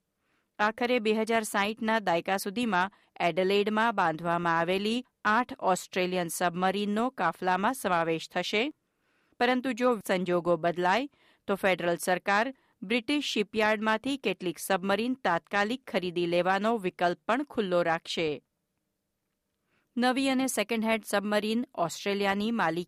આખરે બે હજાર સાહીઠના દાયકા સુધીમાં એડલેડમાં બાંધવામાં આવેલી આઠ ઓસ્ટ્રેલિયન સબમરીનનો કાફલામાં સમાવેશ થશે પરંતુ જો સંજોગો બદલાય તો ફેડરલ સરકાર બ્રિટિશ શિપયાર્ડમાંથી કેટલીક સબમરીન તાત્કાલિક ખરીદી લેવાનો વિકલ્પ પણ ખુલ્લો રાખશે નવી અને સેકન્ડ હેન્ડ સબમરીન ઓસ્ટ્રેલિયાની